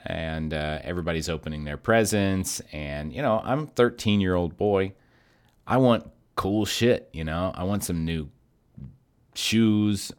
and uh, everybody's opening their presents, and you know, I'm a 13-year-old boy. I want cool shit, you know. I want some new shoes uh,